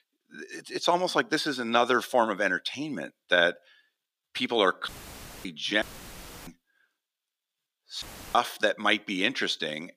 It's, it's almost like this is another form of entertainment that people are constantly generating stuff that might be interesting.